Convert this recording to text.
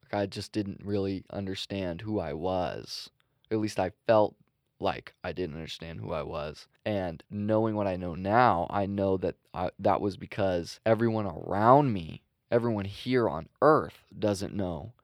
Like, I just didn't really understand who I was. At least I felt like I didn't understand who I was. And knowing what I know now, I know that I, that was because everyone around me. Everyone here on Earth doesn't know